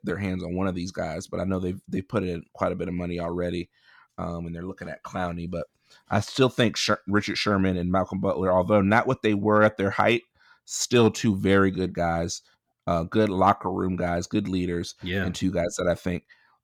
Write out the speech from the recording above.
their hands on one of these guys but i know they've they put in quite a bit of money already um, and they're looking at clowny but i still think Sher- richard sherman and malcolm butler although not what they were at their height still two very good guys uh, good locker room guys good leaders yeah. and two guys that i think